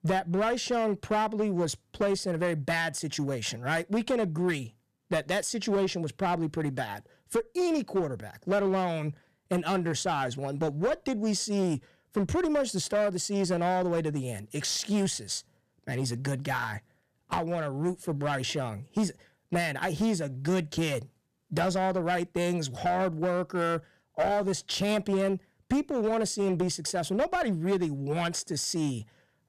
that Bryce Young probably was placed in a very bad situation, right? We can agree. That that situation was probably pretty bad for any quarterback, let alone an undersized one. But what did we see from pretty much the start of the season all the way to the end? Excuses, man. He's a good guy. I want to root for Bryce Young. He's man. I, he's a good kid. Does all the right things. Hard worker. All this champion. People want to see him be successful. Nobody really wants to see